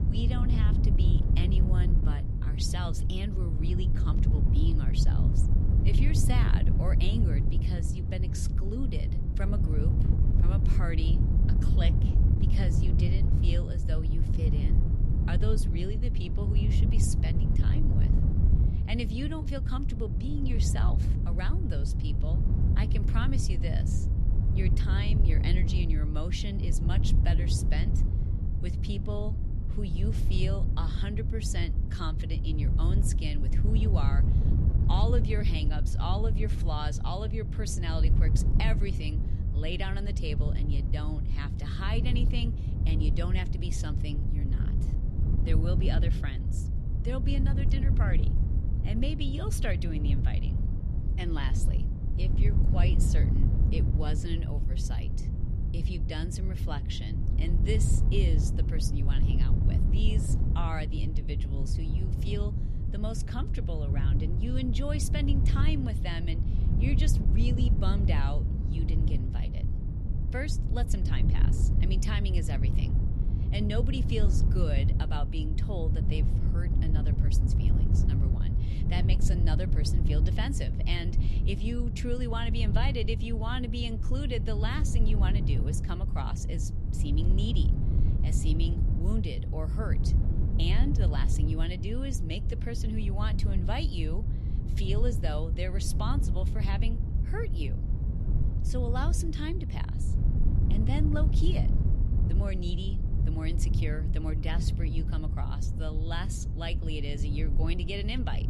We don't have to be anyone but ourselves. And we're really comfortable being ourselves. If you're sad or angered because you've been excluded from a group, from a party, a clique, because you didn't feel as though you fit in, are those really the people who you should be spending time with? And if you don't feel comfortable being yourself around those people, I can promise you this. Your time, your energy and your emotion is much better spent with people who you feel a hundred percent confident in your own skin with who you are. All of your hangups, all of your flaws, all of your personality quirks, everything lay down on the table and you don't have to hide anything and you don't have to be something you're not. There will be other friends. There'll be another dinner party. And maybe you'll start doing the inviting. And lastly, if you're quite certain it wasn't an oversight, if you've done some reflection and this is the person you want to hang out with, these are the individuals who you feel the most comfortable around and you enjoy spending time with them, and you're just really bummed out you didn't get invited, first let some time pass. I mean, timing is everything. And nobody feels good about being told that they've hurt another person's feelings. Number one, that makes another person feel defensive. And if you truly want to be invited, if you want to be included, the last thing you want to do is come across as seeming needy, as seeming wounded or hurt. And the last thing you want to do is make the person who you want to invite you feel as though they're responsible for having hurt you. So allow some time to pass and then low key it. The more needy, the more insecure, the more desperate you come across, the less likely it is that you're going to get an